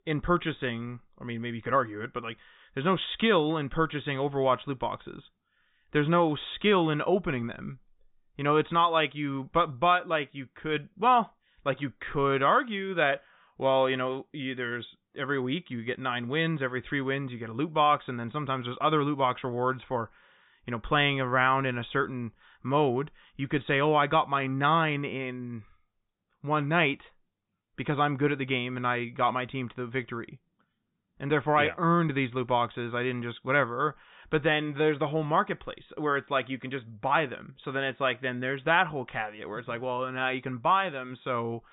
in Purchasing, I mean, maybe you could argue it, but like, there's no skill in purchasing Overwatch loot boxes, there's no skill in opening them. You know, it's not like you, but but like, you could well, like, you could argue that, well, you know, you, there's every week you get nine wins, every three wins, you get a loot box, and then sometimes there's other loot box rewards for you know playing around in a certain mode. You could say, oh, I got my nine in one night. Because I'm good at the game and I got my team to the victory. And therefore, yeah. I earned these loot boxes. I didn't just, whatever. But then there's the whole marketplace where it's like, you can just buy them. So then it's like, then there's that whole caveat where it's like, well, now you can buy them. So,